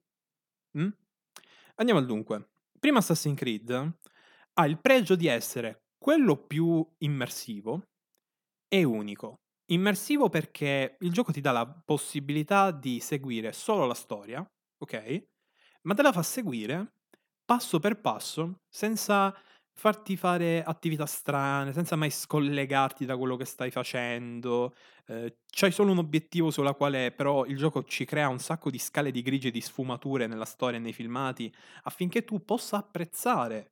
Mm? Andiamo al dunque. Prima Assassin's Creed ha ah, il pregio di essere quello più immersivo e unico. Immersivo perché il gioco ti dà la possibilità di seguire solo la storia, ok? Ma te la fa seguire passo per passo, senza farti fare attività strane, senza mai scollegarti da quello che stai facendo. Eh, c'hai solo un obiettivo sulla quale, però, il gioco ci crea un sacco di scale di grigie e di sfumature nella storia e nei filmati affinché tu possa apprezzare